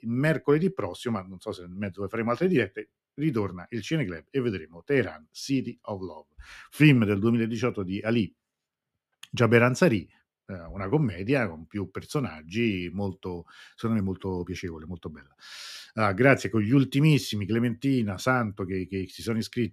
mercoledì prossimo, ma non so se nel mezzo faremo altre dirette, ritorna il Cineclub e vedremo Teheran City of Love, film del 2018 di Ali Jaberanzari una commedia con più personaggi, sono molto piacevole, molto bella. Allora, grazie con gli ultimissimi: Clementina, Santo, che, che si sono